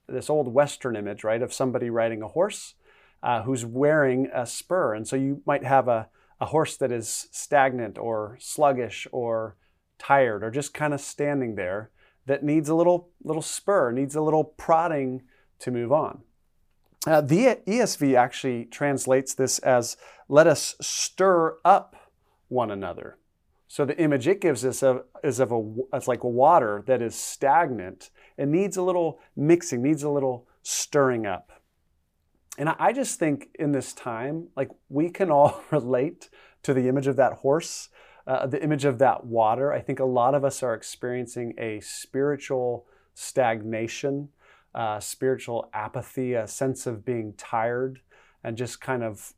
this old western image right of somebody riding a horse uh, who's wearing a spur and so you might have a, a horse that is stagnant or sluggish or tired or just kind of standing there that needs a little little spur needs a little prodding to move on uh, the esv actually translates this as let us stir up one another so the image it gives us is, is of a it's like water that is stagnant it needs a little mixing, needs a little stirring up. And I just think in this time, like we can all relate to the image of that horse, uh, the image of that water. I think a lot of us are experiencing a spiritual stagnation, uh, spiritual apathy, a sense of being tired and just kind of